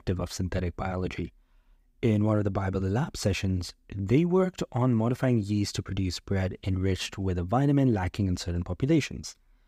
of synthetic biology. In one of the Bible the Lab sessions, they worked on modifying yeast to produce bread enriched with a vitamin lacking in certain populations.